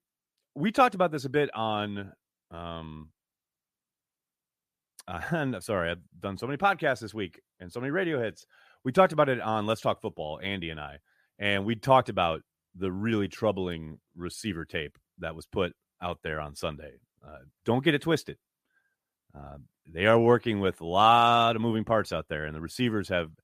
We talked about this a bit on. I'm um, uh, sorry. I've done so many podcasts this week and so many radio hits. We talked about it on Let's Talk Football, Andy and I. And we talked about the really troubling receiver tape that was put out there on Sunday. Uh, don't get it twisted. Uh, they are working with a lot of moving parts out there and the receivers have